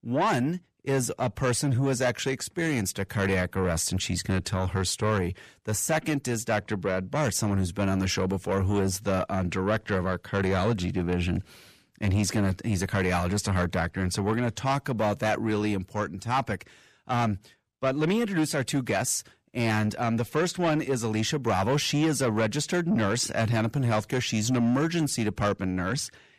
one is a person who has actually experienced a cardiac arrest and she's going to tell her story the second is dr brad bart someone who's been on the show before who is the um, director of our cardiology division and he's going to he's a cardiologist a heart doctor and so we're going to talk about that really important topic um, but let me introduce our two guests and um, the first one is alicia bravo she is a registered nurse at hennepin healthcare she's an emergency department nurse